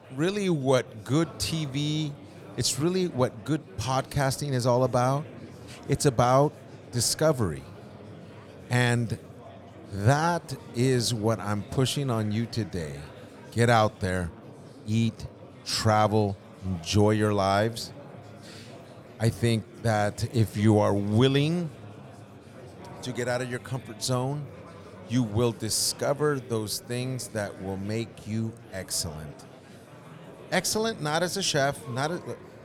really what good TV, it's really what good podcasting is all about. It's about discovery. And that is what I'm pushing on you today. Get out there, eat, travel, enjoy your lives. I think that if you are willing to get out of your comfort zone, you will discover those things that will make you excellent. Excellent, not as a chef, not a,